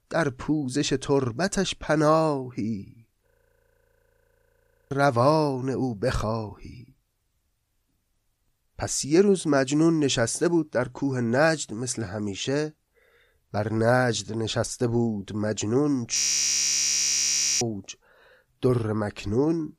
در پوزش تربتش پناهی روان او بخواهی پس یه روز مجنون نشسته بود در کوه نجد مثل همیشه بر نجد نشسته بود مجنون چون تاج در مکنون